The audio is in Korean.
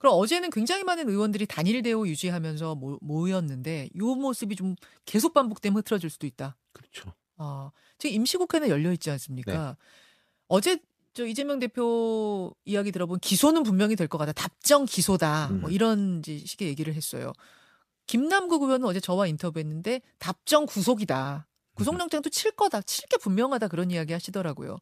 어제는 굉장히 많은 의원들이 단일 대우 유지하면서 모, 모였는데 요 모습이 좀 계속 반복되면 흐트러질 수도 있다. 그렇죠. 아, 지금 임시국회는 열려있지 않습니까? 네. 어제 저 이재명 대표 이야기 들어보면 기소는 분명히 될것 같다. 답정 기소다. 뭐 이런 식의 얘기를 했어요. 김남국 의원은 어제 저와 인터뷰 했는데 답정 구속이다. 구속영장도 칠 거다. 칠게 분명하다. 그런 이야기 하시더라고요.